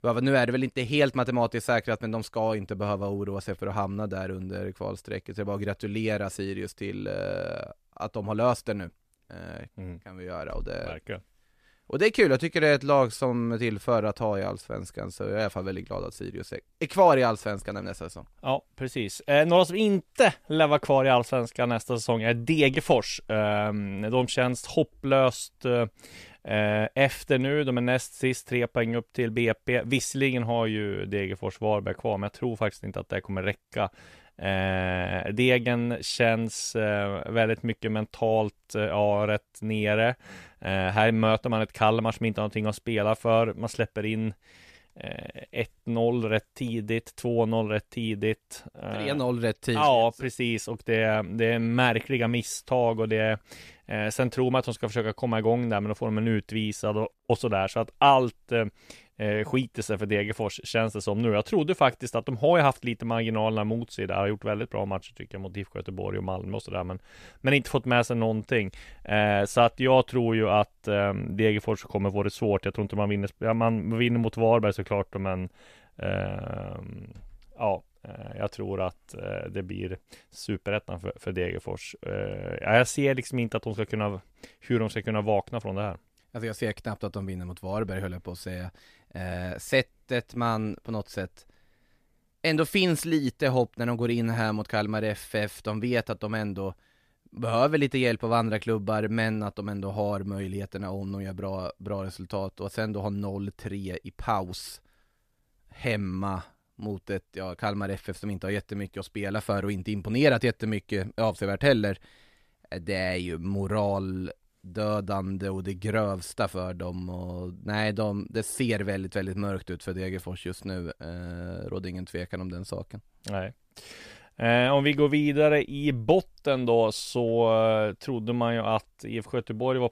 nu är det väl inte helt matematiskt säkert, men de ska inte behöva oroa sig för att hamna där under kvalsträcket. så det är bara att gratulera Sirius till eh, att de har löst det nu. Eh, kan vi göra och det... Märka. Och det är kul, jag tycker det är ett lag som tillför att ha i Allsvenskan, så jag är i alla fall väldigt glad att Sirius är kvar i Allsvenskan nästa säsong Ja, precis. Några som inte lever kvar i Allsvenskan nästa säsong är Degefors. De känns hopplöst efter nu, de är näst sist, 3 poäng upp till BP Visserligen har ju Degefors Varberg kvar, men jag tror faktiskt inte att det kommer räcka Eh, Degen känns eh, väldigt mycket mentalt eh, ja, rätt nere eh, Här möter man ett Kalmar som inte har någonting att spela för, man släpper in eh, 1-0 rätt tidigt, 2-0 rätt tidigt eh, 3-0 rätt tidigt Ja precis, och det, det är märkliga misstag och det, eh, Sen tror man att de ska försöka komma igång där, men då får de en utvisad och, och sådär, så att allt eh, Skiter sig för Degerfors, känns det som nu. Jag trodde faktiskt att de har haft lite marginaler mot sig. De har gjort väldigt bra matcher tycker jag, mot IFK och Malmö och sådär, men, men inte fått med sig någonting. Eh, så att jag tror ju att eh, Degerfors kommer få det svårt. Jag tror inte man vinner, ja, man vinner mot Varberg såklart men... Eh, ja, jag tror att eh, det blir superettan för, för Degerfors. Eh, jag ser liksom inte att de ska kunna, hur de ska kunna vakna från det här. Alltså jag ser knappt att de vinner mot Varberg, höll jag på att säga. Eh, sättet man på något sätt ändå finns lite hopp när de går in här mot Kalmar FF, de vet att de ändå behöver lite hjälp av andra klubbar, men att de ändå har möjligheterna om de gör bra, bra resultat och att sen då ha 0-3 i paus hemma mot ett, ja, Kalmar FF som inte har jättemycket att spela för och inte imponerat jättemycket avsevärt heller, det är ju moral dödande och det grövsta för dem och nej de, det ser väldigt, väldigt mörkt ut för Degerfors just nu, eh, råder ingen tvekan om den saken. Nej om vi går vidare i botten då, så trodde man ju att IFK Göteborg var